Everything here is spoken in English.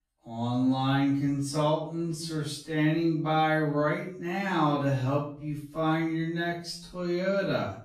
Online consultants are standing by right now to help you find your next Toyota.